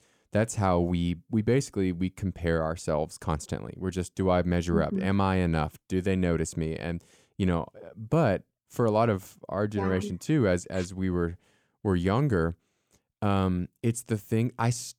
that's how we we basically we compare ourselves constantly we're just do i measure up mm-hmm. am i enough do they notice me and you know but for a lot of our generation yeah. too as as we were were younger um, it's the thing I